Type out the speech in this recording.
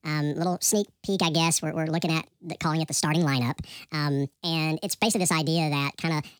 um, little sneak peek i guess we're, we're looking at the, calling it the starting lineup um, and it's basically this idea that kind of